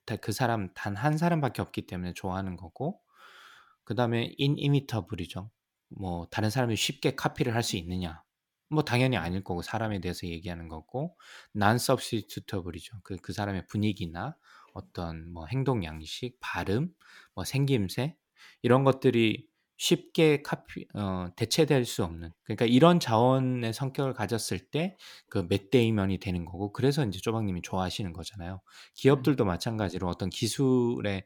그 사람 단한 사람밖에 없기 때문에 좋아하는 거고. 그다음에 인이미터블이죠. 뭐, 다른 사람이 쉽게 카피를 할수 있느냐. 뭐, 당연히 아닐 거고, 사람에 대해서 얘기하는 거고, 난 o n s u b s t i 죠 그, 그 사람의 분위기나, 어떤, 뭐, 행동 양식, 발음, 뭐, 생김새, 이런 것들이 쉽게 카피, 어, 대체될 수 없는. 그러니까, 이런 자원의 성격을 가졌을 때, 그, 몇대이면이 되는 거고, 그래서 이제 조박님이 좋아하시는 거잖아요. 기업들도 음. 마찬가지로 어떤 기술에,